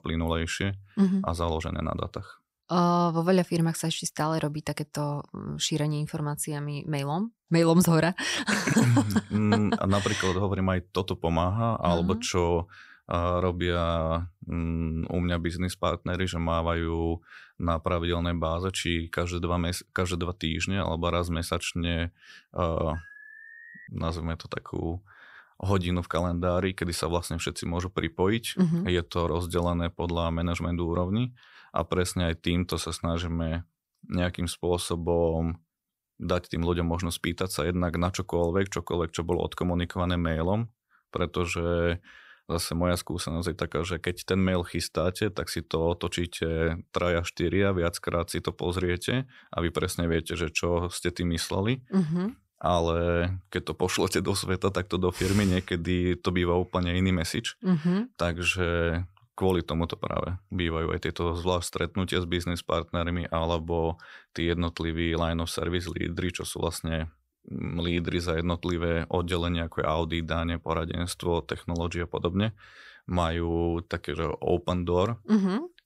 plynulejšie uh-huh. a založené na datách. Uh, vo veľa firmách sa ešte stále robí takéto šírenie informáciami mailom mailom zhora. Napríklad hovorím, aj toto pomáha, uh-huh. alebo čo robia um, u mňa biznis partnery, že mávajú na pravidelnej báze, či každé dva, mes- dva týždne alebo raz mesačne, uh, nazveme to takú hodinu v kalendári, kedy sa vlastne všetci môžu pripojiť, uh-huh. je to rozdelené podľa manažmentu úrovni a presne aj týmto sa snažíme nejakým spôsobom dať tým ľuďom možnosť pýtať sa jednak na čokoľvek, čokoľvek, čo bolo odkomunikované mailom, pretože zase moja skúsenosť je taká, že keď ten mail chystáte, tak si to otočíte traja štyria, viackrát si to pozriete a vy presne viete, že čo ste tým mysleli. Uh-huh. Ale keď to pošlete do sveta, tak to do firmy niekedy to býva úplne iný message. Uh-huh. Takže kvôli tomu to práve bývajú aj tieto zvlášť stretnutia s business partnermi alebo tí jednotliví line of service lídry, čo sú vlastne lídry za jednotlivé oddelenia, ako je Audi, dáne, poradenstvo, technológie a podobne, majú také Open Door. Uh-huh